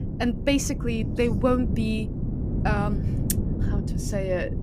and basically they won't be. Um, how to say it,